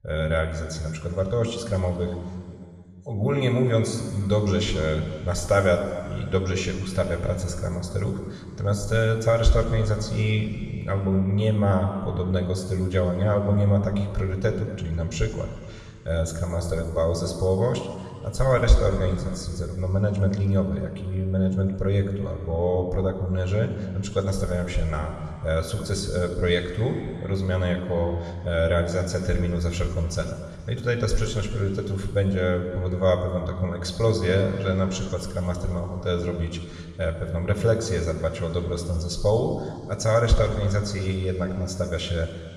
realizacji na przykład wartości skramowych. Ogólnie mówiąc, dobrze się nastawia i dobrze się ustawia pracę Scramasterów, natomiast cała reszta organizacji albo nie ma podobnego stylu działania, albo nie ma takich priorytetów, czyli na przykład Scramaster dba o zespołowość, a cała reszta organizacji, zarówno management liniowy, jak i management projektu, albo product ownerzy, na przykład nastawiają się na sukces projektu, rozumiane jako realizacja terminu za wszelką cenę. No i tutaj ta sprzeczność priorytetów będzie powodowała pewną taką eksplozję, że na przykład Scrum Master ma ochotę zrobić pewną refleksję, zadbać o dobrostan zespołu, a cała reszta organizacji jednak nastawia się